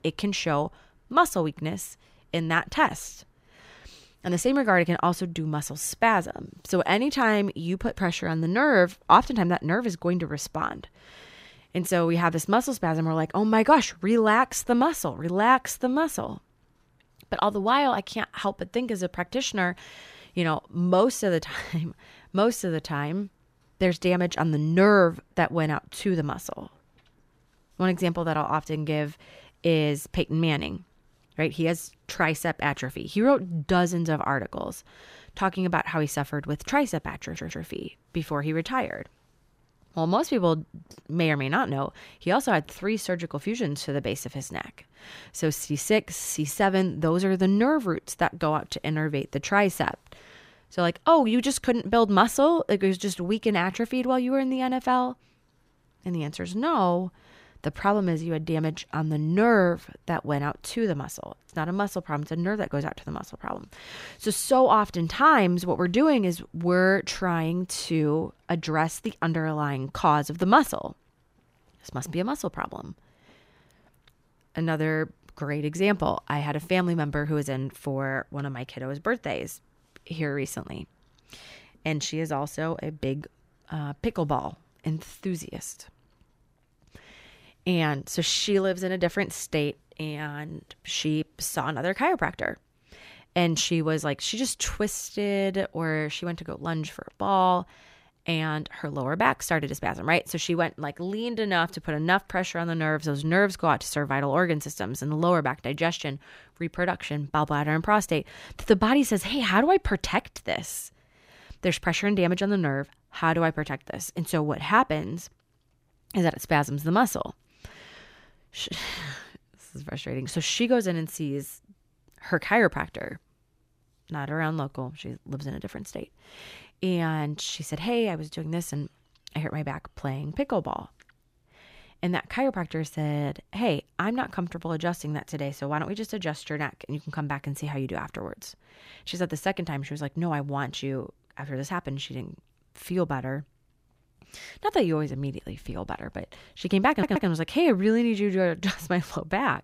it can show muscle weakness in that test in the same regard, it can also do muscle spasm. So, anytime you put pressure on the nerve, oftentimes that nerve is going to respond. And so, we have this muscle spasm. We're like, oh my gosh, relax the muscle, relax the muscle. But all the while, I can't help but think as a practitioner, you know, most of the time, most of the time, there's damage on the nerve that went out to the muscle. One example that I'll often give is Peyton Manning. Right He has tricep atrophy. He wrote dozens of articles talking about how he suffered with tricep atrophy before he retired. Well, most people may or may not know, he also had three surgical fusions to the base of his neck. So C6, C7, those are the nerve roots that go out to innervate the tricep. So like, oh, you just couldn't build muscle. it was just weak and atrophied while you were in the NFL? And the answer is no. The problem is you had damage on the nerve that went out to the muscle. It's not a muscle problem. It's a nerve that goes out to the muscle problem. So, so oftentimes, what we're doing is we're trying to address the underlying cause of the muscle. This must be a muscle problem. Another great example I had a family member who was in for one of my kiddos' birthdays here recently. And she is also a big uh, pickleball enthusiast. And so she lives in a different state. And she saw another chiropractor and she was like, she just twisted or she went to go lunge for a ball and her lower back started to spasm, right? So she went like leaned enough to put enough pressure on the nerves. Those nerves go out to serve vital organ systems and the lower back, digestion, reproduction, bowel, bladder, and prostate that the body says, hey, how do I protect this? There's pressure and damage on the nerve. How do I protect this? And so what happens is that it spasms the muscle. She- Is frustrating, so she goes in and sees her chiropractor, not around local, she lives in a different state. And she said, Hey, I was doing this and I hurt my back playing pickleball. And that chiropractor said, Hey, I'm not comfortable adjusting that today, so why don't we just adjust your neck and you can come back and see how you do afterwards? She said, The second time she was like, No, I want you after this happened, she didn't feel better. Not that you always immediately feel better, but she came back and was like, "Hey, I really need you to adjust my low